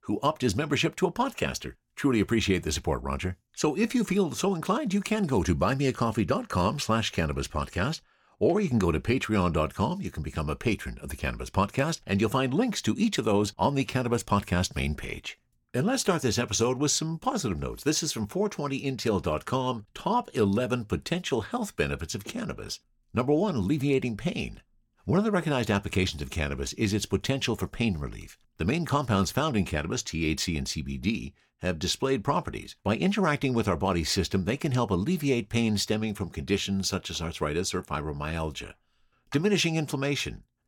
who upped his membership to a podcaster Truly appreciate the support, Roger. So, if you feel so inclined, you can go to buymeacoffee.com/slash cannabis podcast, or you can go to patreon.com. You can become a patron of the cannabis podcast, and you'll find links to each of those on the cannabis podcast main page. And let's start this episode with some positive notes. This is from 420intel.com: Top 11 Potential Health Benefits of Cannabis. Number one: alleviating pain one of the recognized applications of cannabis is its potential for pain relief the main compounds found in cannabis thc and cbd have displayed properties by interacting with our body system they can help alleviate pain stemming from conditions such as arthritis or fibromyalgia diminishing inflammation